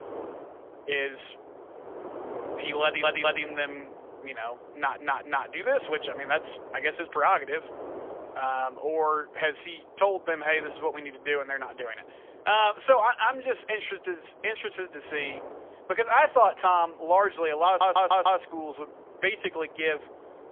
is he letting them you know not do this? Which I mean, that's I guess his prerogative, um, or has he told them, hey, this is what we need to do, and they're not doing it? Uh, so I, I'm just interested interested to see. Because I thought Tom, largely a lot of schools would basically give